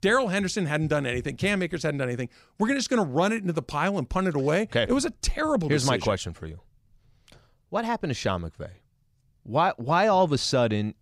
Daryl Henderson hadn't done anything. Cam Akers hadn't done anything. We're just going to run it into the pile and punt it away. Okay. It was a terrible Here's decision. Here's my question for you What happened to Sean McVay? Why, why all of a sudden